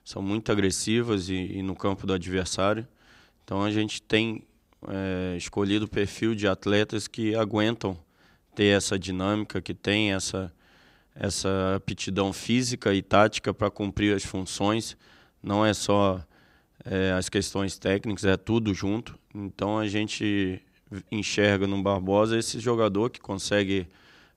são muito agressivas e, e no campo do adversário então a gente tem é, escolhido o perfil de atletas que aguentam ter essa dinâmica que tem essa, essa aptidão física e tática para cumprir as funções não é só as questões técnicas é tudo junto então a gente enxerga no Barbosa esse jogador que consegue